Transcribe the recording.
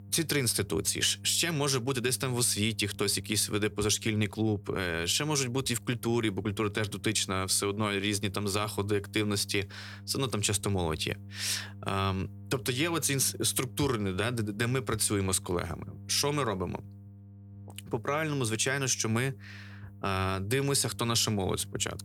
ці три інституції. Ще може бути десь там в освіті, хтось якийсь веде позашкільний клуб, ще можуть бути і в культурі, бо культура теж дотична все одно різні там заходи, активності. Все одно там часто молодь є. Тобто є структурний, де ми працюємо з колегами. Що ми робимо? По правильному, звичайно, що ми а, дивимося, хто наша молодь